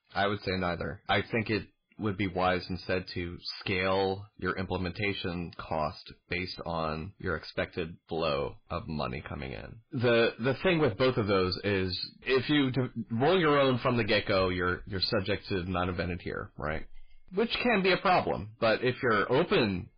i would say neither i think it would be wise instead to scale your implementation cost based on your expected flow of money coming in. The the thing with both of those is if you d- roll your own from the get go, you're, you're subject to non invented here, right? Which can be a problem. But if you're open